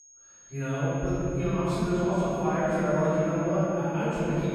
you know? But you know, obviously, there's also fires that are like, you know, what I, I just want to keep